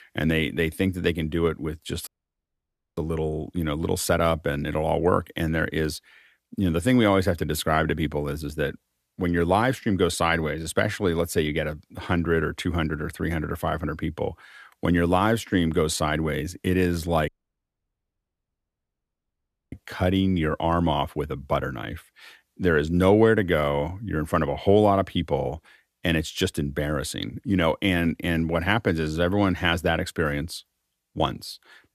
and they they think that they can do it with just a little, you know, little setup and it'll all work and there is you know the thing we always have to describe to people is is that when your live stream goes sideways especially let's say you get a 100 or 200 or 300 or 500 people when your live stream goes sideways it is like cutting your arm off with a butter knife there is nowhere to go you're in front of a whole lot of people and it's just embarrassing you know and and what happens is everyone has that experience once